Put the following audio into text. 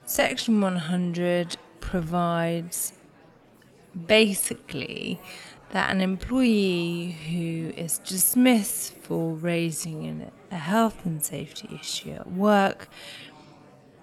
Section 100 provides basically that an employee who is dismissed for raising a health and safety issue at work